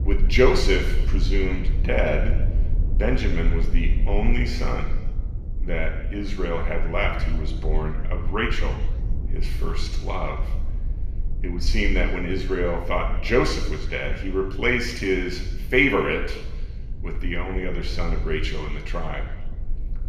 With Joseph presumed dead, Benjamin was the only son that Israel had left who was born of Rachel, his first love. It would seem that when Israel thought Joseph was dead, he replaced his favorite with the only other son of rachel in the tribe